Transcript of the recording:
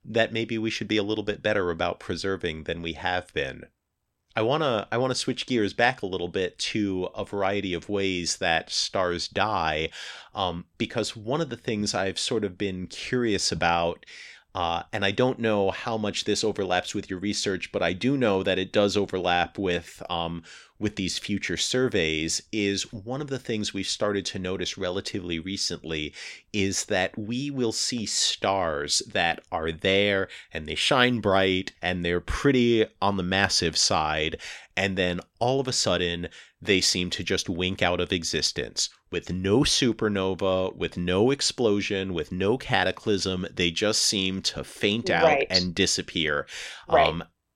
that maybe we should be a little bit better about preserving than we have been. I wanna I wanna switch gears back a little bit to a variety of ways that stars die, um, because one of the things I've sort of been curious about, uh, and I don't know how much this overlaps with your research, but I do know that it does overlap with. Um, with these future surveys is one of the things we've started to notice relatively recently is that we will see stars that are there and they shine bright and they're pretty on the massive side and then all of a sudden they seem to just wink out of existence with no supernova with no explosion with no cataclysm they just seem to faint right. out and disappear right. um,